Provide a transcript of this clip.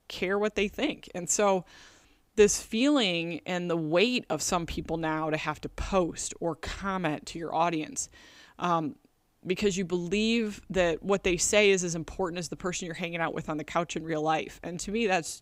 care what they think and so this feeling and the weight of some people now to have to post or comment to your audience um, because you believe that what they say is as important as the person you're hanging out with on the couch in real life and to me that's